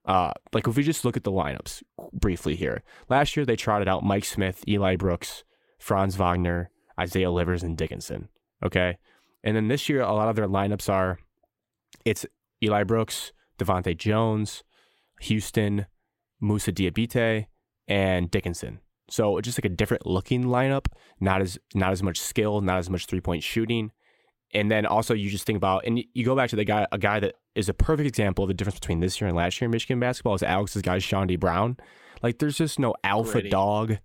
Uh, like if we just look at the lineups briefly here, last year they trotted out Mike Smith, Eli Brooks, Franz Wagner, Isaiah Livers, and Dickinson. Okay, and then this year a lot of their lineups are it's Eli Brooks devonte jones houston musa diabite and dickinson so it's just like a different looking lineup not as not as much skill not as much three-point shooting and then also you just think about and you go back to the guy a guy that is a perfect example of the difference between this year and last year in michigan basketball is alex's guy sean D. brown like there's just no alpha Already. dog